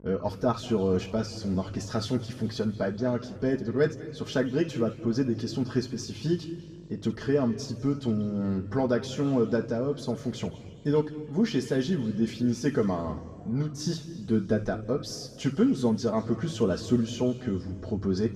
en retard sur je sais pas, son orchestration qui fonctionne pas bien, qui pète. Et donc en fait, sur chaque brique, tu vas te poser des questions très spécifiques et te créer un petit peu ton plan d'action euh, data ops en fonction. Quoi. Et donc, vous, chez Sagi, vous vous définissez comme un outil de data ops. Tu peux nous en dire un peu plus sur la solution que vous proposez.